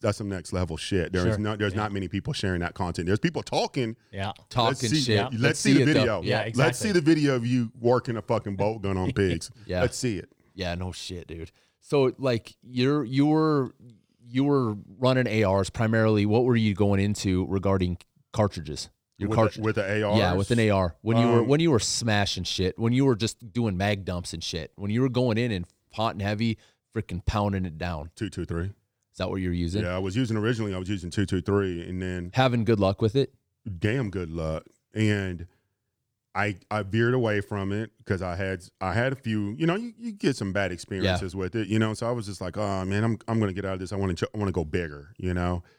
that's some next level shit. There sure. is no, there's not yeah. there's not many people sharing that content. There's people talking, yeah, let's talking see, shit. Let's, let's see it the it video. Up. Yeah, exactly. let's see the video of you working a fucking bolt gun on pigs. yeah, let's see it. Yeah, no shit, dude. So like you're you were you were running ARs primarily. What were you going into regarding cartridges? Your cartridge. With an AR? Yeah, with an AR. When you um, were when you were smashing shit, when you were just doing mag dumps and shit. When you were going in and hot and heavy, freaking pounding it down. Two, two, three. Is that what you're using? Yeah, I was using originally. I was using two, two, three and then Having good luck with it? Damn good luck. And I, I veered away from it because I had I had a few you know you, you get some bad experiences yeah. with it you know so I was just like oh man I'm, I'm gonna get out of this I want to ch- go bigger you know